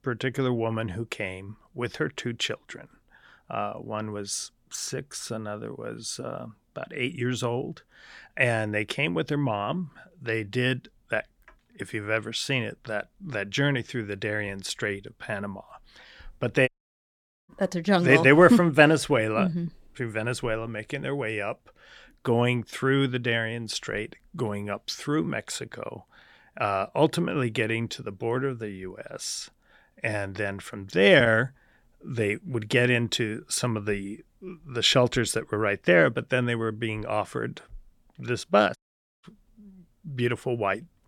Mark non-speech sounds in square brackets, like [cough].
particular woman who came with her two children. Uh, one was six, another was uh, about eight years old, and they came with their mom. They did that, if you've ever seen it, that, that journey through the Darien Strait of Panama. But they had that's a jungle. They, they were from [laughs] Venezuela, mm-hmm. through Venezuela, making their way up, going through the Darien Strait, going up through Mexico. Uh, ultimately getting to the border of the US and then from there, they would get into some of the the shelters that were right there. But then they were being offered this bus, beautiful white